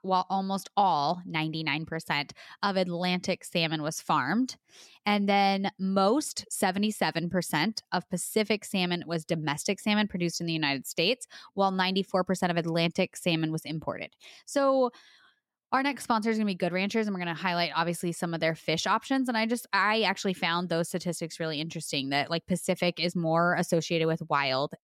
while almost all, 99% of Atlantic salmon was farmed. And then most 77% of Pacific salmon was domestic salmon produced in the United States, while 94% of Atlantic salmon was imported. So our next sponsor is gonna be Good Ranchers, and we're gonna highlight obviously some of their fish options. And I just I actually found those statistics really interesting that like Pacific is more associated with wild,